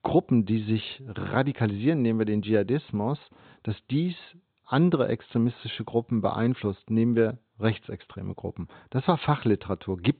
Gruppen, die sich radikalisieren, nehmen wir den Dschihadismus, dass dies andere extremistische Gruppen beeinflusst, nehmen wir rechtsextreme Gruppen. Das war Fachliteratur.